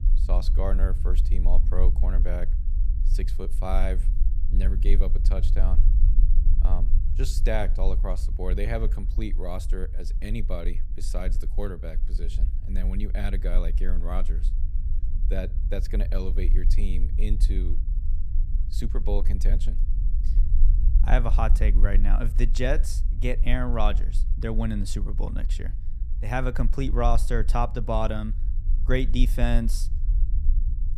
Sauce Gardner, first team all pro, cornerback, six foot five, never gave up a touchdown. Um, just stacked all across the board. They have a complete roster as anybody besides the quarterback position. And then when you add a guy like Aaron Rodgers, that that's going to elevate your team into Super Bowl contention. I have a hot take right now. If the Jets get Aaron Rodgers, they're winning the Super Bowl next year. They have a complete roster, top to bottom, great defense.